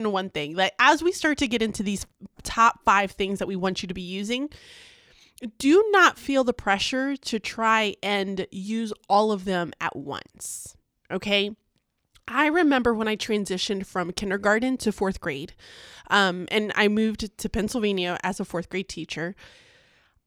one thing that as we start to get into these top five things that we want you to be using do not feel the pressure to try and use all of them at once okay i remember when i transitioned from kindergarten to fourth grade um, and i moved to pennsylvania as a fourth grade teacher